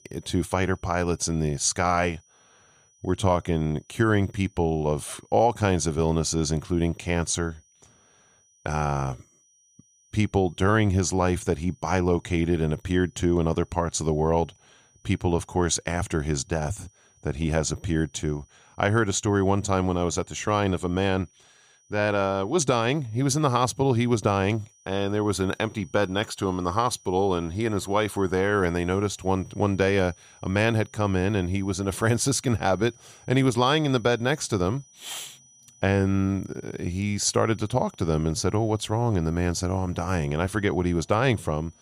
to fighter pilots in the sky. We're talking curing people of all kinds of illnesses, including cancer uh people during his life that he bilocated and appeared to in other parts of the world people of course after his death that he has appeared to i heard a story one time when i was at the shrine of a man that uh was dying he was in the hospital he was dying and there was an empty bed next to him in the hospital and he and his wife were there and they noticed one one day a a man had come in and he was in a franciscan habit and he was lying in the bed next to them and he started to talk to them and said, Oh, what's wrong? And the man said, Oh, I'm dying. And I forget what he was dying from.